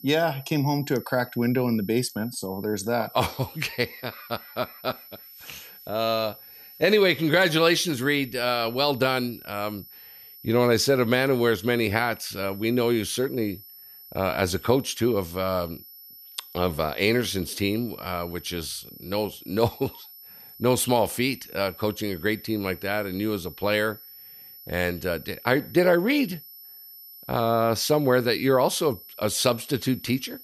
Uh, yeah, I came home to a cracked window in the basement, so there's that. Oh, okay. uh, anyway, congratulations, Reid. Uh, well done. Um, you know when I said: a man who wears many hats. Uh, we know you certainly, uh, as a coach too, of um, of uh, Anderson's team, uh, which is no no no small feat. Uh, coaching a great team like that, and you as a player. And uh, did I did I read uh, somewhere that you're also a substitute teacher